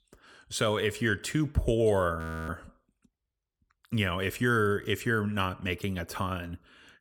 So if you're too poor, you know if you're if you're not making a ton